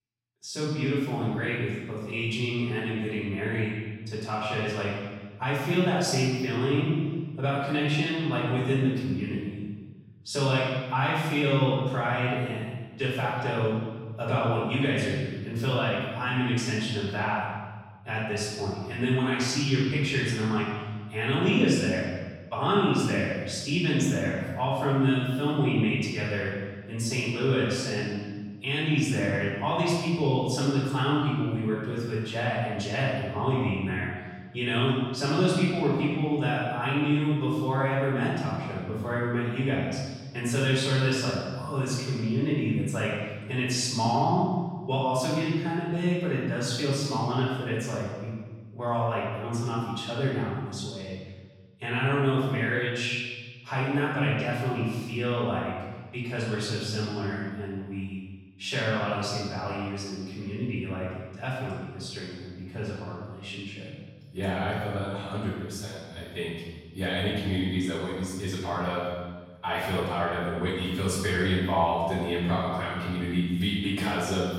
so beautiful and great with both aging and in getting married to tasha is like i feel that same feeling about connection like within the community so like i feel pride and de facto about what you guys are doing and feel like i'm an extension of that at this point point. and then when i see your pictures and i'm like anna lee is there bonnie's there steven's there all from the film we made together in st louis and Andy's there and all these people, some of the clown people we worked with with Jet and Jet and Holly being there, you know, some of those people were people that I knew before I ever met Tasha and before I ever met you guys. And so there's sort of this like, whoa, this community that's like and it's small while also getting kind of big, but it does feel small enough that it's like we we're all like bouncing off each other now in this way. and I don't know if marriage heightened that, but I definitely feel like because we're so similar and we, Share a lot of the same values and community, like it definitely has strengthened because of our relationship. Yeah, I feel that a 100%. I think, yeah, any communities that Whitney's is a part of, I feel a part of. And Whitney feels very involved in the improv and clown community v- because of